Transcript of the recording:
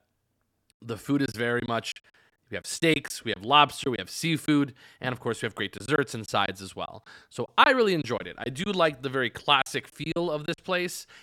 The food is very much, we have steaks, we have lobster, we have seafood, and of course, we have great desserts and sides as well. So, I really enjoyed it. I do like the very classic feel of this place,